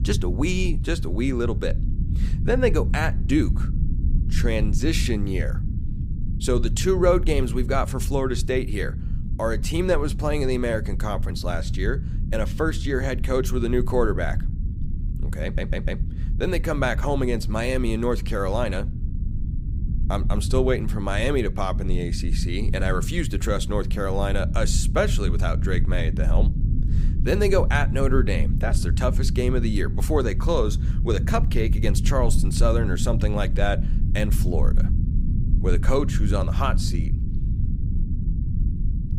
just a wee, just a wee little bit. Then they go at Duke, transition year. So the two road games we've got for Florida State here are a team that was playing in the American Conference last year and a first-year head coach with a new quarterback. Okay. Then they come back home against Miami and North Carolina. I'm, I'm still waiting for Miami to pop in the ACC, and I refuse to trust North Carolina, especially without Drake May at the helm. Then they go at Notre Dame. That's their toughest game of the year before they close with a cupcake against Charleston Southern or something like that and Florida with a coach who's on the hot seat,